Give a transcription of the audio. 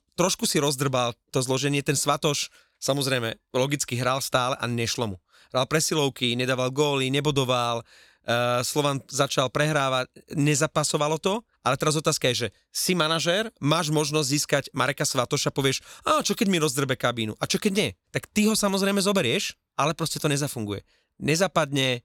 trošku si rozdrbal to zloženie, ten Svatoš Samozrejme, logicky hral stále a nešlo mu. Hral presilovky, nedával góly, nebodoval, uh, Slovan začal prehrávať, nezapasovalo to, ale teraz otázka je, že si manažér, máš možnosť získať Mareka Svatoša, povieš, a čo keď mi rozdrbe kabínu, a čo keď nie? Tak ty ho samozrejme zoberieš, ale proste to nezafunguje. Nezapadne,